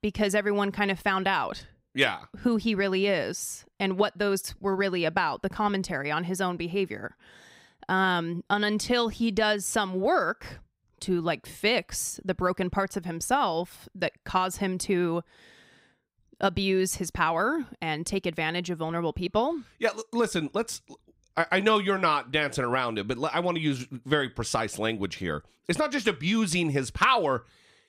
because everyone kind of found out yeah. who he really is and what those were really about—the commentary on his own behavior. Um, and until he does some work to like fix the broken parts of himself that cause him to abuse his power and take advantage of vulnerable people. Yeah, l- listen, let's—I l- know you're not dancing around it, but l- I want to use very precise language here. It's not just abusing his power.